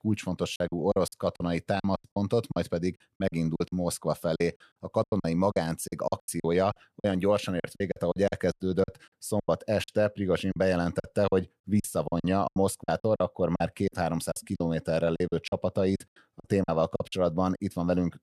orosz katonai támaszpontot, majd pedig megindult Moszkva felé. A katonai magáncég akciója olyan gyorsan ért véget, ahogy elkezdődött. Szombat este Prigozsin bejelentette, hogy visszavonja a Moszkvátorra akkor már 2-300 kilométerre lévő csapatait a témával kapcsolatban. Itt van velünk